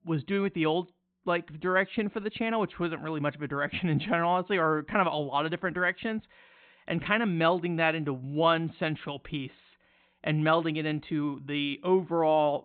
was doing with the old like direction for the channel which wasn't really much of a direction in general honestly or kind of a lot of different directions and kind of melding that into one central piece and melding it into the overall